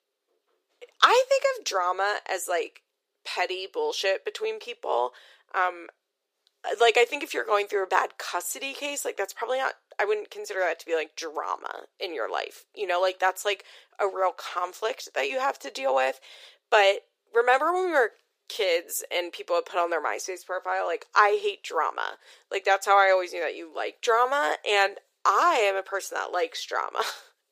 I think of drama as like petty bullshit between people. Um, like, I think if you're going through a bad custody case, like, that's probably not. I wouldn't consider that to be like drama in your life. You know, like that's like a real conflict that you have to deal with. But remember when we were kids and people would put on their MySpace profile, like, I hate drama. Like, that's how I always knew that you like drama. And I am a person that likes drama,